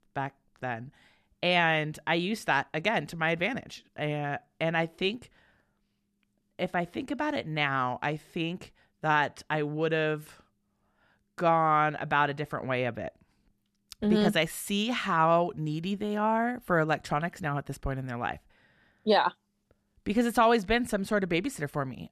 back then and i used that again to my advantage uh, and i think if I think about it now, I think that I would have gone about a different way of it mm-hmm. because I see how needy they are for electronics now at this point in their life. Yeah. Because it's always been some sort of babysitter for me.